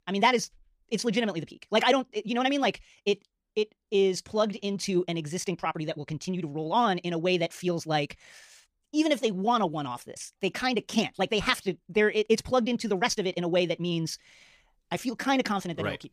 I mean, that is, it's legitimately the peak. Like, I don't, it, you know what I mean? Like, it, it, is plugged into an existing property that will continue to roll on in a way that feels like, even if they want a one-off, this they kind of can't. Like they have to. There, it, it's plugged into the rest of it in a way that means I feel kind of confident that right. it will